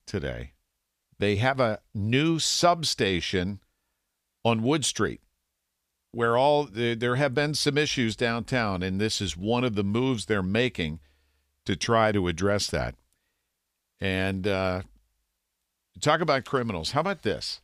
today. They have a new substation on Wood Street, where all there have been some issues downtown, and this is one of the moves they're making to try to address that. And uh, talk about criminals! How about this?